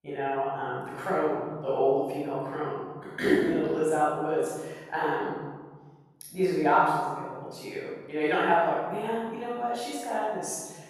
you know um, the crone the old female crone you know that lives out in the woods um, these are the options available to you you know you don't have like man you know what she's got this